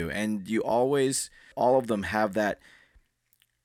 And you always, all of them have that